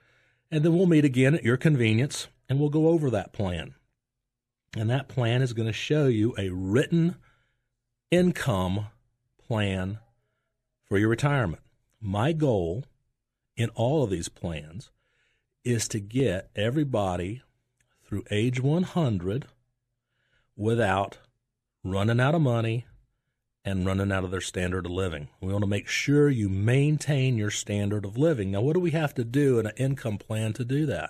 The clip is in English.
and then we'll meet again at your convenience. And we'll go over that plan. And that plan is going to show you a written income plan for your retirement. My goal in all of these plans is to get everybody through age 100 without running out of money and running out of their standard of living. We want to make sure you maintain your standard of living. Now, what do we have to do in an income plan to do